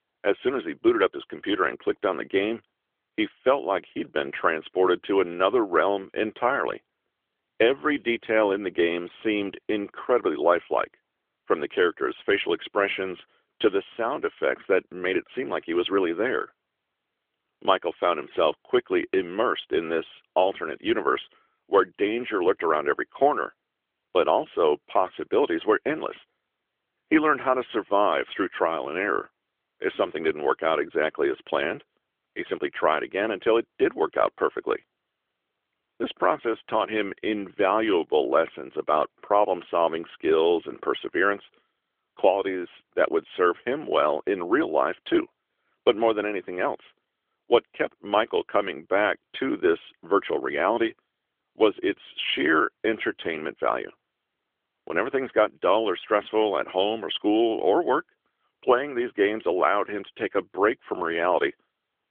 As soon as he booted up his computer and clicked on the game, he felt like he'd been transported to another realm entirely. Every detail in the game seemed incredibly lifelike, from the character's facial expressions to the sound effects that made it seem like he was really there. Michael found himself quickly immersed in this alternate universe where danger lurked around every corner, but also possibilities were endless. He learned how to survive through trial and error. If something didn't work out exactly as planned, he simply tried again until it did work out perfectly. This process taught him invaluable lessons about problem solving skills and perseverance, qualities that would serve him well in real life, too. But more than anything else, what kept Michael coming back to this virtual reality was its sheer entertainment value. Whenever things got dull or stressful at home or school or work, playing these games allowed him to take a break from reality